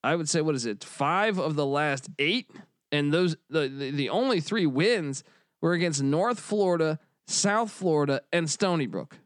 uh i would say what is it five of the last eight and those the, the, the only three wins were against north florida south florida and stony brook